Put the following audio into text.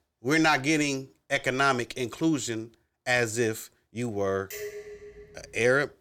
we're not getting economic inclusion as if you were Arab